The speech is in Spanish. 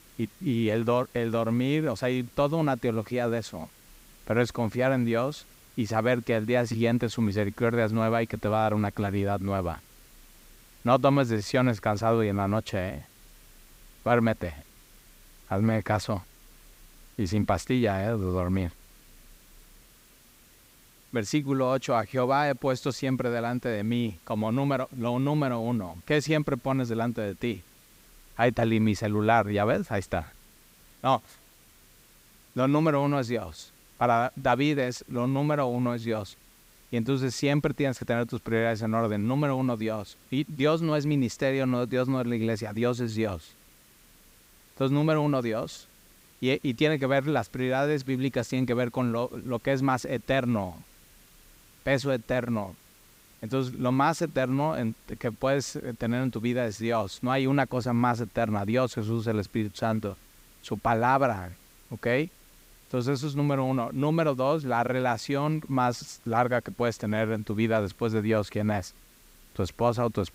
Y, y el, do- el dormir, o sea, hay toda una teología de eso. Pero es confiar en Dios. Y saber que el día siguiente su misericordia es nueva y que te va a dar una claridad nueva. No tomes decisiones cansado y en la noche. ¿eh? Duérmete. Hazme caso. Y sin pastilla, eh, de dormir. Versículo 8. A Jehová he puesto siempre delante de mí como número lo número uno. ¿Qué siempre pones delante de ti? Ahí está mi celular, ya ves, ahí está. No. Lo número uno es Dios. Para David es, lo número uno es Dios. Y entonces siempre tienes que tener tus prioridades en orden. Número uno, Dios. Y Dios no es ministerio, no, Dios no es la iglesia, Dios es Dios. Entonces, número uno, Dios. Y, y tiene que ver, las prioridades bíblicas tienen que ver con lo, lo que es más eterno. Peso eterno. Entonces, lo más eterno en, que puedes tener en tu vida es Dios. No hay una cosa más eterna. Dios, Jesús, el Espíritu Santo. Su palabra, okay entonces, eso es número uno. Número dos, la relación más larga que puedes tener en tu vida después de Dios, ¿quién es? Tu esposa o tu